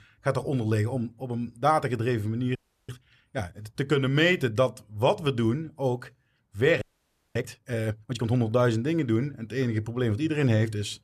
gaat er onder liggen... om op een datagedreven manier ja, te kunnen meten dat wat we doen ook werkt? Uh, want je kunt honderdduizend dingen doen en het enige probleem wat iedereen heeft is,